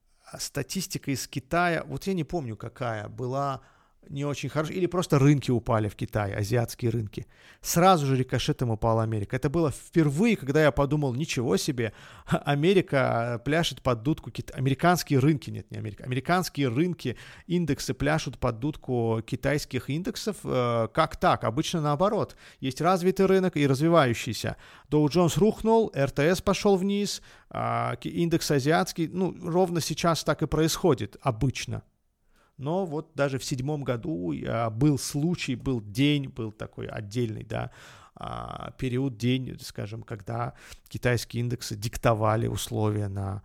статистика из Китая, вот я не помню, какая была. Не очень хорошо. Или просто рынки упали в Китай, азиатские рынки. Сразу же рикошетом упала Америка. Это было впервые, когда я подумал: ничего себе! Америка пляшет под дудку кита... Американские рынки нет, не Америка, американские рынки индексы пляшут под дудку китайских индексов. Как так? Обычно наоборот, есть развитый рынок и развивающийся. Dow Jones рухнул, РТС пошел вниз, индекс азиатский, ну ровно сейчас так и происходит обычно. Но вот даже в седьмом году был случай, был день, был такой отдельный да, период день, скажем, когда китайские индексы диктовали условия на